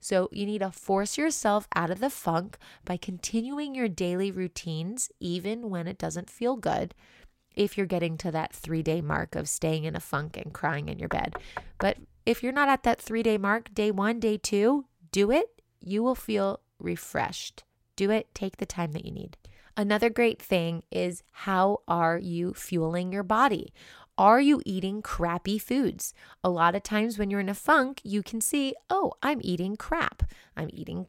So you need to force yourself out of the funk by continuing your daily routines even when it doesn't feel good if you're getting to that 3-day mark of staying in a funk and crying in your bed. But if you're not at that three day mark, day one, day two, do it. You will feel refreshed. Do it. Take the time that you need. Another great thing is how are you fueling your body? Are you eating crappy foods? A lot of times when you're in a funk, you can see oh, I'm eating crap. I'm eating